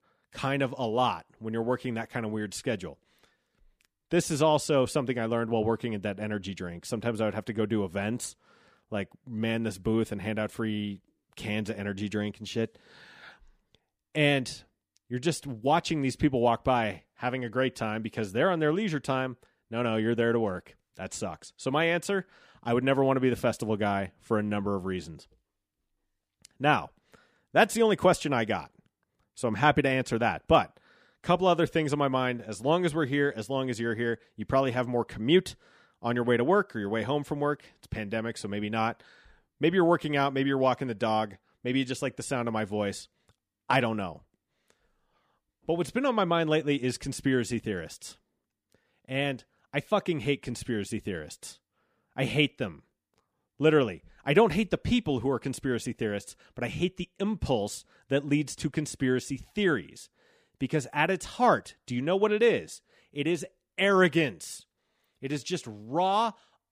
kind of a lot when you're working that kind of weird schedule. This is also something I learned while working at that energy drink. Sometimes I would have to go do events like man this booth and hand out free cans of energy drink and shit. And you're just watching these people walk by having a great time because they're on their leisure time. No, no, you're there to work. That sucks. So, my answer I would never want to be the festival guy for a number of reasons. Now, that's the only question I got. So, I'm happy to answer that. But,. Couple other things on my mind. As long as we're here, as long as you're here, you probably have more commute on your way to work or your way home from work. It's a pandemic, so maybe not. Maybe you're working out, maybe you're walking the dog. Maybe you just like the sound of my voice. I don't know. But what's been on my mind lately is conspiracy theorists. And I fucking hate conspiracy theorists. I hate them. Literally. I don't hate the people who are conspiracy theorists, but I hate the impulse that leads to conspiracy theories. Because at its heart, do you know what it is? It is arrogance. It is just raw,